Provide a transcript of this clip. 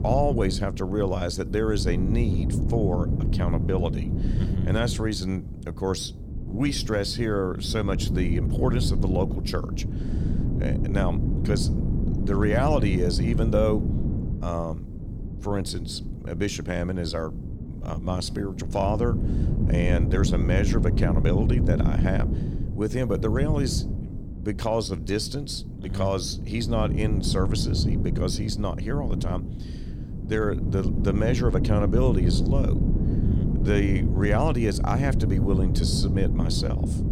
always have to realize that there is a need for accountability. Mm-hmm. And that's the reason, of course, we stress here so much the importance of the local church. Uh, now, because the reality is, even though, um, for instance, uh, Bishop Hammond is our uh, my spiritual father, and there's a measure of accountability that I have. With him, but the reality is because of distance, because mm-hmm. he's not in services, because he's not here all the time, there the, the measure of accountability is low. Mm-hmm. The reality is I have to be willing to submit myself